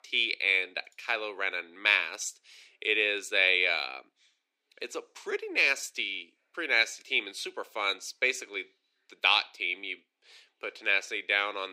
T, and Kylo Ren and Mast. It is a uh, it's a pretty nasty, pretty nasty team and super fun. It's basically, the dot team. You put tenacity down on